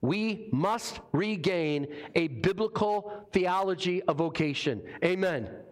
We must regain a biblical theology of vocation amen